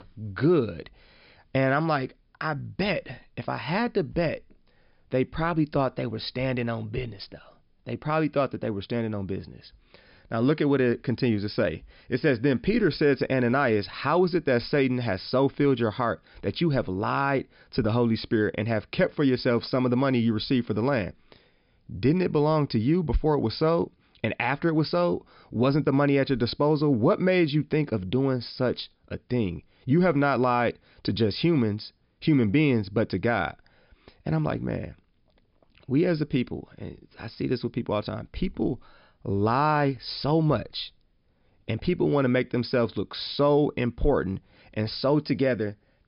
good and i'm like I bet, if I had to bet, they probably thought they were standing on business though. They probably thought that they were standing on business. Now, look at what it continues to say. It says, Then Peter said to Ananias, How is it that Satan has so filled your heart that you have lied to the Holy Spirit and have kept for yourself some of the money you received for the land? Didn't it belong to you before it was sold? And after it was sold, wasn't the money at your disposal? What made you think of doing such a thing? You have not lied to just humans. Human beings, but to God. And I'm like, man, we as a people, and I see this with people all the time people lie so much and people want to make themselves look so important and so together